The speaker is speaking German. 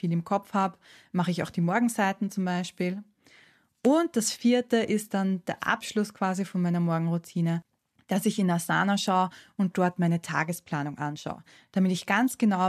im Kopf habe, mache ich auch die Morgenseiten zum Beispiel. Und das Vierte ist dann der Abschluss quasi von meiner Morgenroutine, dass ich in Asana schaue und dort meine Tagesplanung anschaue, damit ich ganz genau